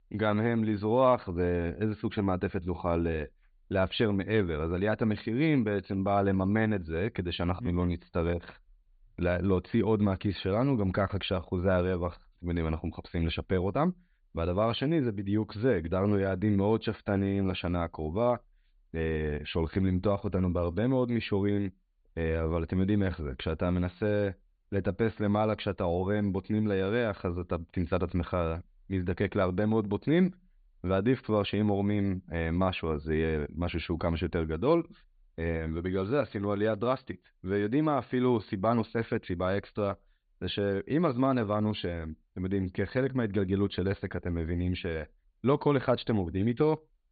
גם הם לזרוח ואיזה סוג של מעטפת נוכל לאפשר מעבר. אז עליית המחירים בעצם באה לממן את זה, כדי שאנחנו לא נצטרך להוציא עוד מהכיס שלנו, גם ככה כשאחוזי הרווח, אתם יודעים, אנחנו מחפשים לשפר אותם. והדבר השני זה בדיוק זה, הגדרנו יעדים מאוד שפתניים לשנה הקרובה, שהולכים למתוח אותנו בהרבה מאוד מישורים, אבל אתם יודעים איך זה, כשאתה מנסה לטפס למעלה, כשאתה עורם בוטנים לירח, אז אתה תמצא את עצמך מזדקק להרבה מאוד בוטנים, ועדיף כבר שאם עורמים משהו, אז זה יהיה משהו שהוא כמה שיותר גדול, ובגלל זה עשינו עלייה דרסטית. ויודעים מה אפילו סיבה נוספת, סיבה אקסטרה, זה שעם הזמן הבנו שהם, אתם יודעים, כחלק מההתגלגלות של עסק אתם מבינים שלא כל אחד שאתם עובדים איתו